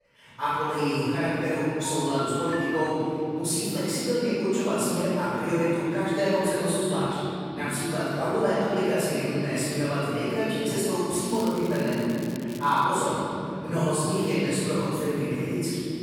a podle jejího charakteru, v souladu s politikou, musí flexibilně určovat směr a prioritu každého přenosu zvlášť. Například cloudové aplikace je nutné směrovat nejkratší cestou přímo do internetu. A pozor, mnoho z nich je dnes prochod firmy kritických.